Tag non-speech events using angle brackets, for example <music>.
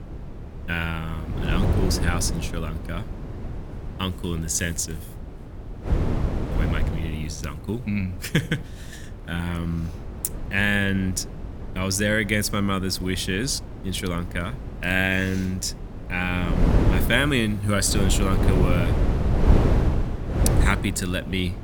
um, an uncle's house in Sri Lanka, uncle in the sense of the way my community uses uncle mm. <laughs> um, and i was there against my mother's wishes in sri lanka and um, my family and who are still in sri lanka were happy to let me